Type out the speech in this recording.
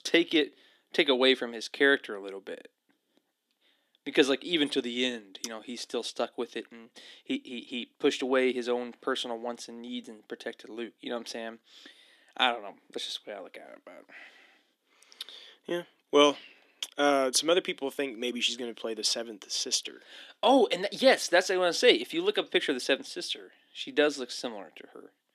take it take away from his character a little bit because, like, even to the end, you know, he's still stuck with it and he, he, he pushed away his own personal wants and needs and protected Luke. You know what I'm saying? I don't know. That's just the way I look at it. But Yeah. Well, uh, some other people think maybe she's going to play the seventh sister. Oh, and th- yes, that's what I want to say. If you look up a picture of the seventh sister, she does look similar to her.